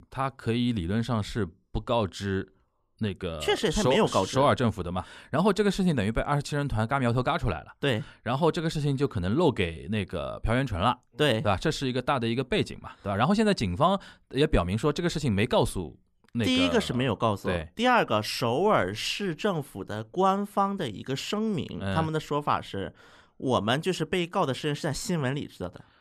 ，他可以理论上是不告知。那个确实没有首首尔政府的嘛，然后这个事情等于被二十七人团嘎苗头嘎出来了，对，然后这个事情就可能漏给那个朴元淳了，对，对吧？这是一个大的一个背景嘛，对吧？然后现在警方也表明说这个事情没告诉那个第一个是没有告诉，对，第二个首尔市政府的官方的一个声明，他们的说法是我们就是被告的事情是在新闻里知道的。